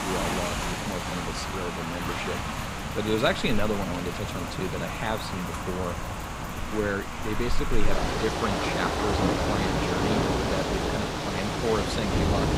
we all love because it's more of kind of a scalable membership but there's actually another one i wanted to touch on too that i have seen before where they basically have different chapters in the client journey that they've kind of planned for of saying hey look